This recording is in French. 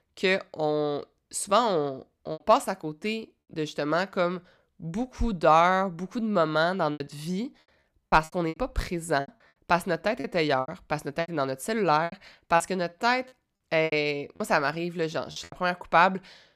que on, souvent, on, on passe à côté de, justement, comme beaucoup d'heures, beaucoup de moments dans notre vie parce qu'on n'est pas présent, parce que notre tête est ailleurs, parce que notre tête est dans notre cellulaire, parce que notre tête est... Moi, ça m'arrive, là, genre, je suis la première coupable.